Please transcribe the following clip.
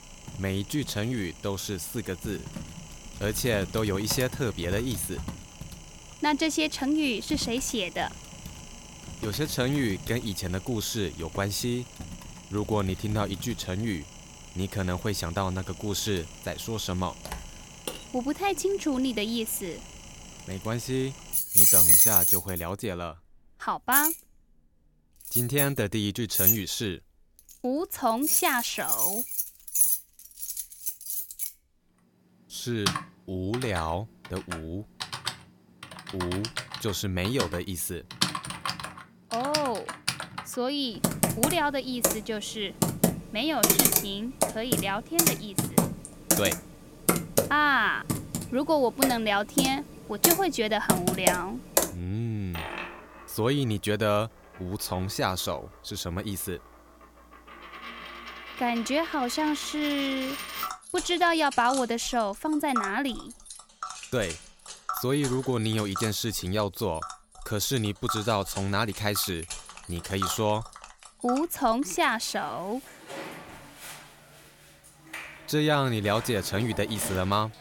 每一句成语都是四个字，而且都有一些特别的意思。那这些成语是谁写的？有些成语跟以前的故事有关系。如果你听到一句成语，你可能会想到那个故事在说什么。我不太清楚你的意思。没关系，你等一下就会了解了。好吧。今天的第一句成语是“无从下手”，是无聊的“无”。无就是没有的意思。哦，oh, 所以无聊的意思就是没有事情可以聊天的意思。对。啊，ah, 如果我不能聊天，我就会觉得很无聊。嗯，所以你觉得？无从下手是什么意思？感觉好像是不知道要把我的手放在哪里。对，所以如果你有一件事情要做，可是你不知道从哪里开始，你可以说“无从下手”。这样你了解成语的意思了吗